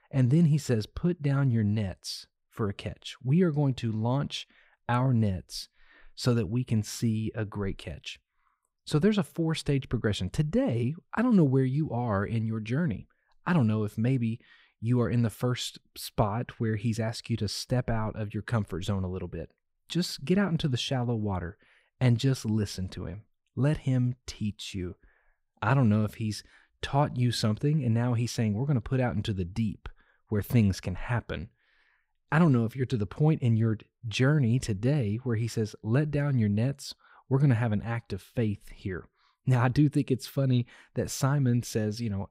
And then he says, Put down your nets for a catch. We are going to launch our nets so that we can see a great catch. So there's a four stage progression. Today, I don't know where you are in your journey. I don't know if maybe. You are in the first spot where he's asked you to step out of your comfort zone a little bit. Just get out into the shallow water and just listen to him. Let him teach you. I don't know if he's taught you something and now he's saying, We're going to put out into the deep where things can happen. I don't know if you're to the point in your journey today where he says, Let down your nets. We're going to have an act of faith here. Now I do think it's funny that Simon says, you know,